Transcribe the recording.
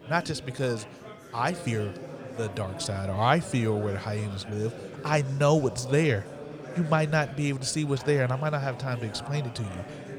Not just because I fear. The dark side, or I feel where the hyenas live. I know what's there. You might not be able to see what's there, and I might not have time to explain it to you.